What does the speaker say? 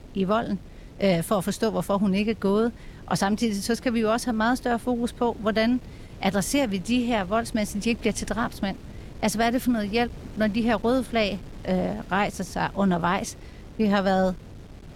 i volden for at forstå, hvorfor hun ikke er gået. Og samtidig, så skal vi jo også have meget større fokus på, hvordan adresserer vi de her voldsmænd, så de ikke bliver til drabsmænd. Altså, hvad er det for noget hjælp, når de her røde flag øh, rejser sig undervejs? Vi har været